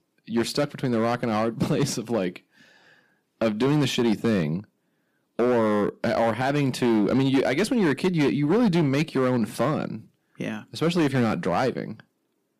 you're stuck between the rock and a hard place of like of doing the shitty thing, or or having to. I mean, you. I guess when you're a kid, you you really do make your own fun. Yeah. Especially if you're not driving.